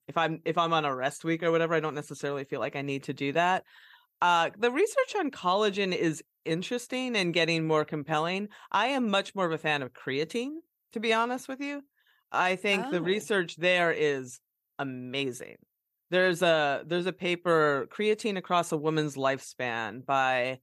if I'm if I'm on a rest week or whatever, I don't necessarily feel like I need to do that. Uh the research on collagen is interesting and getting more compelling. I am much more of a fan of creatine, to be honest with you. I think oh. the research there is amazing there's a there's a paper creatine across a woman's lifespan by